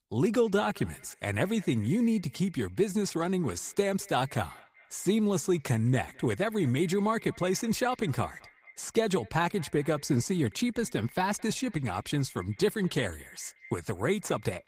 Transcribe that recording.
legal documents, and everything you need to keep your business running with Stamps.com seamlessly connect with every major marketplace and shopping cart. Schedule package pickups and see your cheapest and fastest shipping options from different carriers. With rates up to